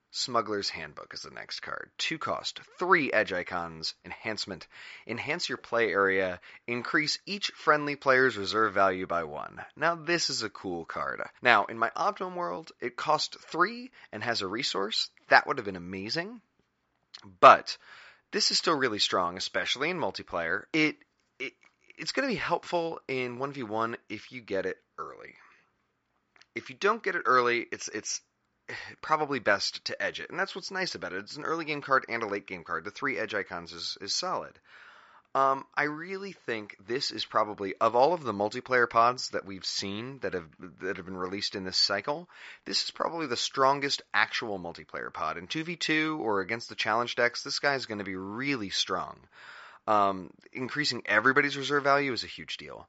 smugglers handbook is the next card two cost three edge icons enhancement enhance your play area increase each friendly player's reserve value by one now this is a cool card now in my optimum world it cost three and has a resource that would have been amazing but this is still really strong especially in multiplayer it, it it's going to be helpful in 1v1 if you get it early if you don't get it early it's it's probably best to edge it and that's what's nice about it it's an early game card and a late game card the three edge icons is, is solid um, I really think this is probably of all of the multiplayer pods that we've seen that have, that have been released in this cycle. This is probably the strongest actual multiplayer pod in 2v2 or against the challenge decks. This guy is going to be really strong. Um, increasing everybody's reserve value is a huge deal.